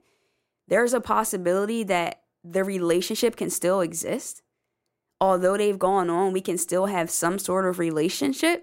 there's a possibility that the relationship can still exist although they've gone on we can still have some sort of relationship